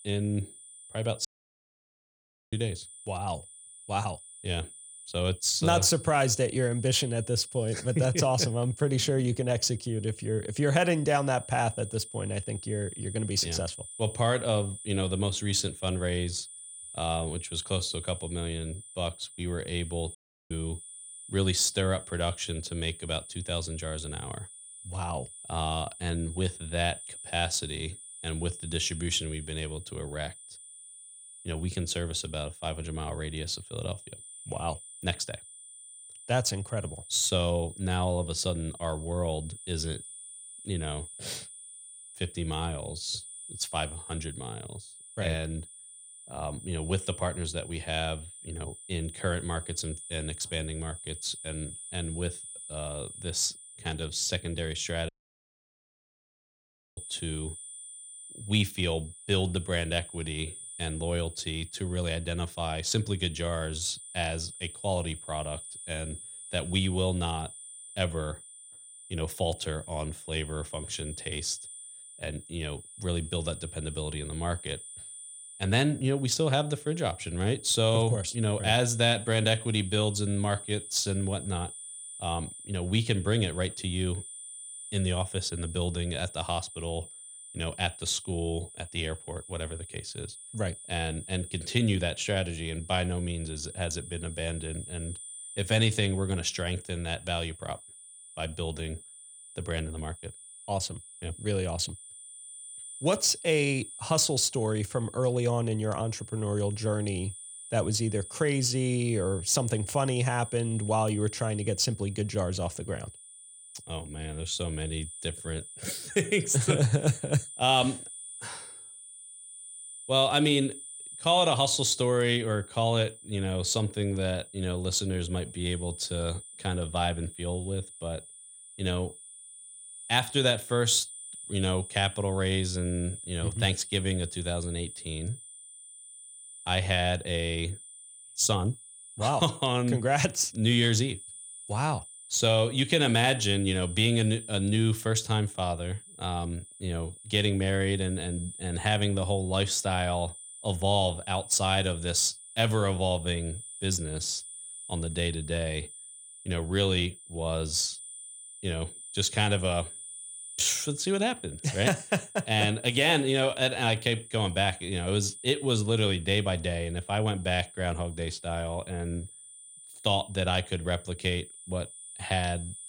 in probably about 30 days. Wow, Wow, yeah so it's not uh, surprised at your ambition at this point but that's yeah. awesome i'm pretty sure you can execute if you're, if you're heading down that path at this point i think you're, you're going to be successful yeah. well part of you know, the most recent fundraise uh, which was close to a couple million bucks we were able really stir up production to make about 2000 jars an hour wow uh, and with that capacity and with the distribution we've been able to erect you know we can service about a 500 mile radius of philadelphia Wow! Next day, that's incredible. So now, all of a sudden, our world isn't you know fifty miles; it's five hundred miles. Right. And um, you know, with the partners that we have, you know, in current markets and, and expanding markets, and and with uh, this kind of secondary strategy, able to, we feel, build the brand equity. And loyalty to really identify Simply Good Jars as a quality product, and that we will not ever, you know, falter on flavor, function, taste, and you know, really build that dependability in the market. And then, you know, we still have the fridge option, right? So, course, you know, right. as that brand equity builds in markets and whatnot, um, you know, we can bring it right to you in the office, in the building, at the hospital know at the school at the airport whatever the case is right and and continue that strategy and by no means is, has it been abandoned and if anything we're going to strengthen that value prop by building the brand in the market awesome yeah really awesome what's a hustle story from early on in your entrepreneurial journey that was either crazy or something funny happened while you were trying to get simply good jars off the ground Oh, man! There's so many different things um, well, I mean, call it a hustle story or call it you know something that you know listeners might be able to kind of vibe and feel with. But you know, after that first you know capital raise and you know mm-hmm. Thanksgiving of two thousand and eighteen, I had a son Wow on congrats New Year's Eve. Wow. So you can imagine you know being a new, a new first time father um you know getting married and and and having the whole lifestyle evolve outside of this ever evolving business on the day to day you know really was you know just kind of a let's see what happens right and again you know and, and I kept going back you know it was it was literally day by day, and if I went back groundhog day style and thought that I could replicate what had